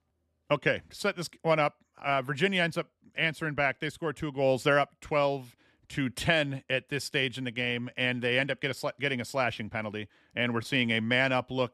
Okay, set this one up. Uh, Virginia ends up answering back. They score two goals. They're up twelve. 12- to ten at this stage in the game, and they end up get a sl- getting a slashing penalty, and we're seeing a man up look